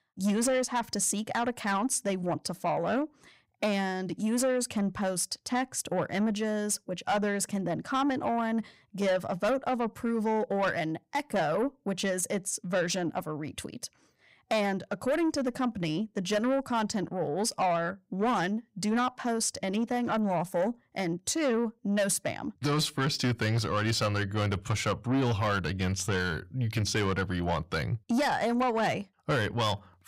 Users have to seek out accounts they want to follow, and users can post text or images, which others can then comment on, give a vote of approval, or an echo, which is its version of a retweet. And according to the company, the general content rules are one, do not post anything unlawful, and two, no spam. Those first two things already sound like they're going to push up real hard against their you can say whatever you want thing. Yeah, in what way? All right, well.